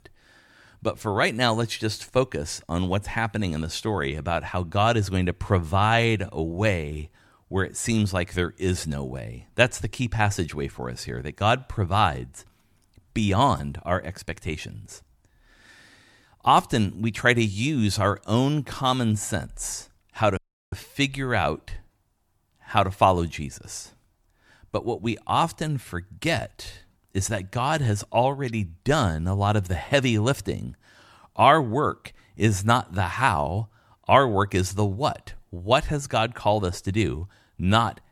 but for right now let's just focus on what's happening in the story about how god is going to provide a way where it seems like there is no way that's the key passageway for us here that god provides beyond our expectations often we try to use our own common sense how to figure out how to follow jesus but what we often forget is that god has already done a lot of the heavy lifting our work is not the how our work is the what what has god called us to do not